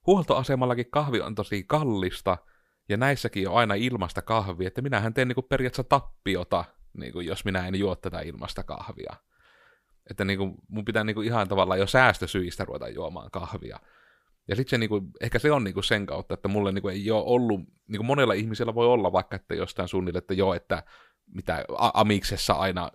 huoltoasemallakin kahvi on tosi kallista, ja näissäkin on aina ilmasta kahvia, että minähän teen niin periaatteessa tappiota, niin jos minä en juo tätä ilmasta kahvia. Että, niin mun pitää niin ihan tavallaan jo säästösyistä ruveta juomaan kahvia. Ja sitten niin ehkä se on niin sen kautta, että mulle niin ei ole ollut, niin monella ihmisellä voi olla vaikka, että jostain suunnille, että jo, että mitä a, aina,